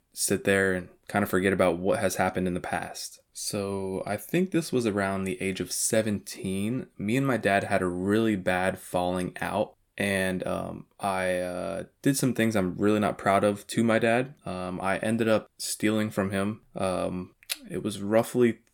Sit there and kind of forget about what has happened in the past. So, I think this was around the age of 17. Me and my dad had a really bad falling out, and um, I uh, did some things I'm really not proud of to my dad. Um, I ended up stealing from him. Um, it was roughly